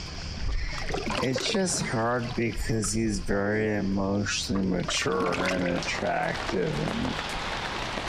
it's just hard because he's very emotionally mature and attractive and